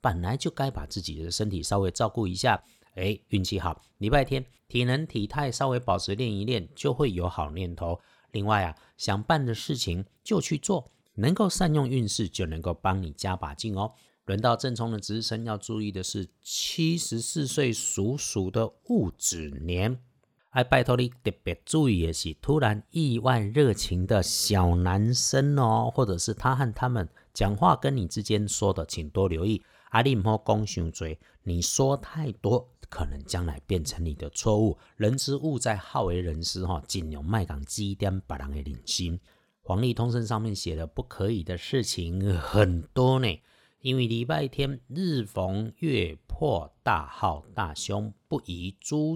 本来就该把自己的身体稍微照顾一下。哎，运气好，礼拜天体能体态稍微保持练一练，就会有好念头。另外啊，想办的事情就去做，能够善用运势，就能够帮你加把劲哦。轮到正冲的值日生要注意的是，七十四岁属鼠的戊子年，哎，拜托你特别注意的是，突然意外热情的小男生哦，或者是他和他们讲话跟你之间说的，请多留意。阿力莫公想追你说太多，可能将来变成你的错误。人之物在好为人师哈，金有麦港几点把人给领先？黄历通胜上面写的不可以的事情很多呢。因为礼拜天日逢月破大号大凶，不宜诸